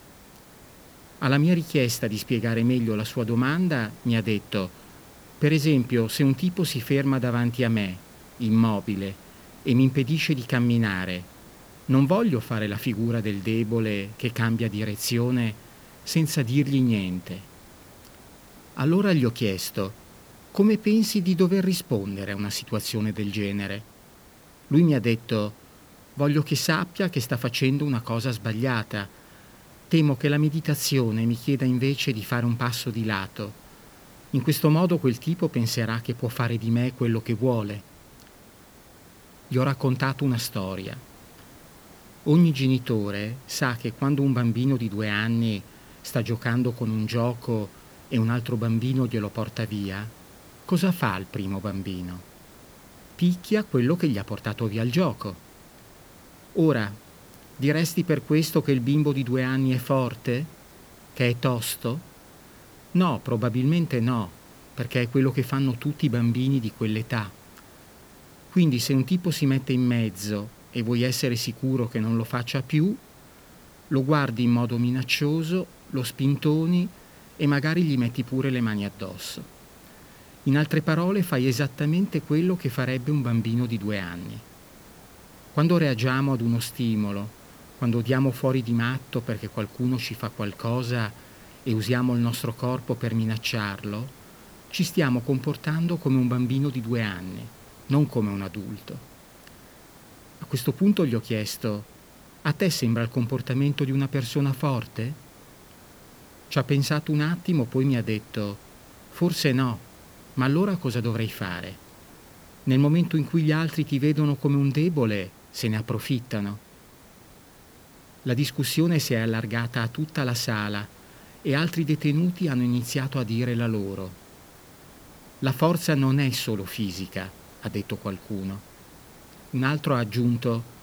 Alla mia richiesta di spiegare meglio la sua domanda mi ha detto, per esempio se un tipo si ferma davanti a me, immobile, e mi impedisce di camminare, non voglio fare la figura del debole che cambia direzione senza dirgli niente. Allora gli ho chiesto, come pensi di dover rispondere a una situazione del genere? Lui mi ha detto, voglio che sappia che sta facendo una cosa sbagliata. Temo che la meditazione mi chieda invece di fare un passo di lato. In questo modo quel tipo penserà che può fare di me quello che vuole. Gli ho raccontato una storia. Ogni genitore sa che quando un bambino di due anni sta giocando con un gioco e un altro bambino glielo porta via, cosa fa il primo bambino? picchia quello che gli ha portato via il gioco. Ora, diresti per questo che il bimbo di due anni è forte? Che è tosto? No, probabilmente no, perché è quello che fanno tutti i bambini di quell'età. Quindi se un tipo si mette in mezzo e vuoi essere sicuro che non lo faccia più, lo guardi in modo minaccioso, lo spintoni e magari gli metti pure le mani addosso. In altre parole, fai esattamente quello che farebbe un bambino di due anni. Quando reagiamo ad uno stimolo, quando diamo fuori di matto perché qualcuno ci fa qualcosa e usiamo il nostro corpo per minacciarlo, ci stiamo comportando come un bambino di due anni, non come un adulto. A questo punto gli ho chiesto, a te sembra il comportamento di una persona forte? Ci ha pensato un attimo, poi mi ha detto, forse no. Ma allora cosa dovrei fare? Nel momento in cui gli altri ti vedono come un debole, se ne approfittano. La discussione si è allargata a tutta la sala e altri detenuti hanno iniziato a dire la loro. La forza non è solo fisica, ha detto qualcuno. Un altro ha aggiunto,